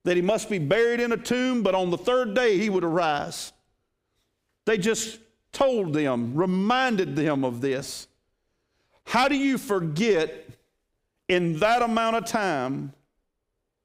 that he must be buried in a tomb, but on the third day he would arise. They just told them, reminded them of this. How do you forget in that amount of time?